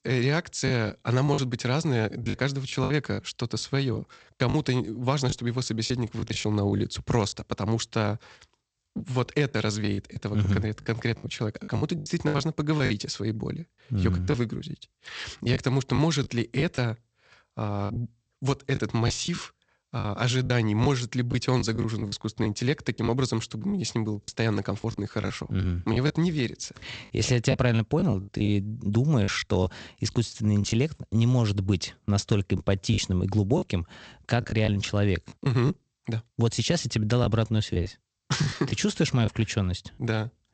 реакция она может быть разная для каждого человека что-то свое. Кому-то важно, чтобы его собеседник вытащил на улицу просто, потому что вот это развеет этого uh-huh. конкретного человека. А кому-то действительно важно поговорить о своей боли, uh-huh. ее как-то выгрузить. Я к тому, что может ли это вот этот массив Ожиданий, может ли быть он загружен в искусственный интеллект таким образом, чтобы мне с ним было постоянно комфортно и хорошо. Угу. Мне в это не верится. Если я тебя правильно понял, ты думаешь, что искусственный интеллект не может быть настолько эмпатичным и глубоким, как реальный человек. Угу. Да. Вот сейчас я тебе дала обратную связь. Ты чувствуешь мою включенность? Да.